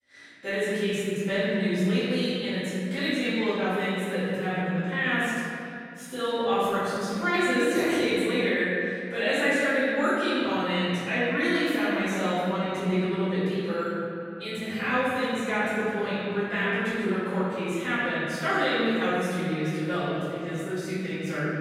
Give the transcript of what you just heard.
That is a case that's been in the news lately, and it's a good example of how things that have happened in the past still offer up some surprises decades later. But as I started working on it, I really found myself wanting to dig a little bit deeper. Into how things got to the point where that particular court case happened, starting with how the studios developed, because those two things are